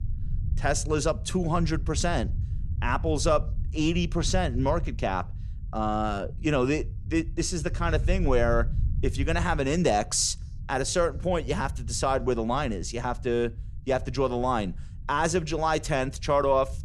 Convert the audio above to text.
Tesla's up 200%. Apple's up 80% in market cap. Uh, You know, this is the kind of thing where if you're going to have an index, at a certain point you have to decide where the line is you have to, you have to draw the line as of july 10th chart off